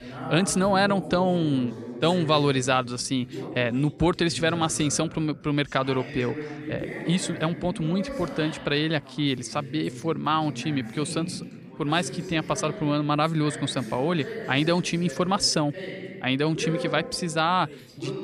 antes não eram tão tão valorizados assim é, no Porto eles tiveram uma ascensão para o mercado europeu é, isso é um ponto muito importante para ele aqui ele saber formar um time porque o Santos por mais que tenha passado por um ano maravilhoso com o São ainda é um time em formação ainda é um time que vai precisar de